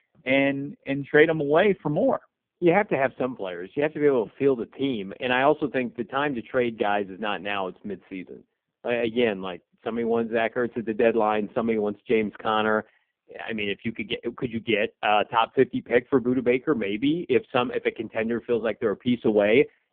and, and trade them away for more. You have to have some players. You have to be able to feel the team. And I also think the time to trade guys is not now. It's midseason. Like again, like somebody wants Zach Ertz at the deadline. Somebody wants James Conner. I mean, if you could get could you get a top fifty pick for Buda Baker? Maybe. If some if a contender feels like they're a piece away